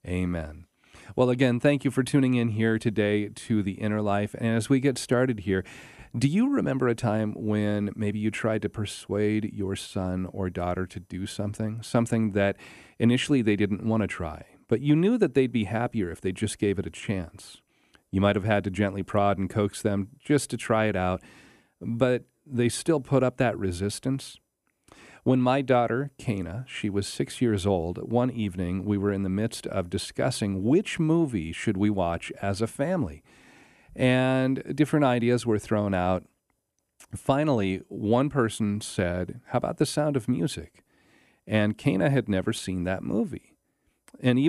Amen. Well, again, thank you for tuning in here today to The Inner Life. And as we get started here, do you remember a time when maybe you tried to persuade your son or daughter to do something, something that initially they didn't want to try, but you knew that they'd be happier if they just gave it a chance? You might have had to gently prod and coax them just to try it out, but they still put up that resistance. When my daughter, Kana, she was 6 years old, one evening we were in the midst of discussing which movie should we watch as a family. And different ideas were thrown out. Finally, one person said, "How about The Sound of Music?" And Kana had never seen that movie. And